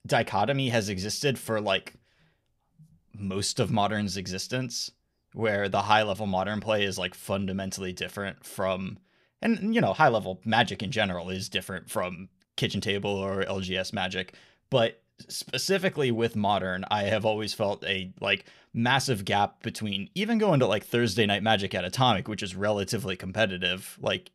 dichotomy has existed for like most of modern's existence where the high level modern play is like fundamentally different from and you know high level magic in general is different from kitchen table or lgs magic but specifically with modern i have always felt a like massive gap between even going to like thursday night magic at atomic which is relatively competitive like